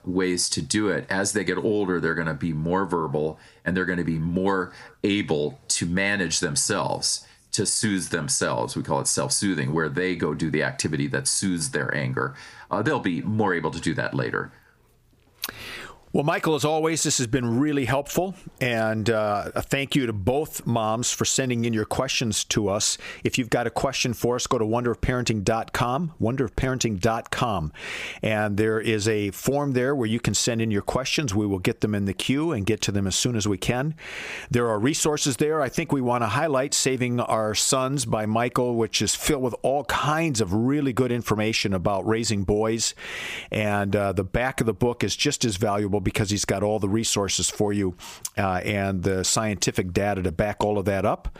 ways to do it. As they get older, they're going to be more verbal and they're going to be more able to manage themselves, to soothe themselves. We call it self-soothing where they go do the activity that soothes their anger. Uh, they'll be more able to do that later. Well, Michael, as always, this has been really helpful. And a uh, thank you to both moms for sending in your questions to us. If you've got a question for us, go to wonderofparenting.com. Wonderofparenting.com. And there is a form there where you can send in your questions. We will get them in the queue and get to them as soon as we can. There are resources there. I think we want to highlight Saving Our Sons by Michael, which is filled with all kinds of really good information about raising boys. And uh, the back of the book is just as valuable because he's got all the resources for you uh, and the scientific data to back all of that up.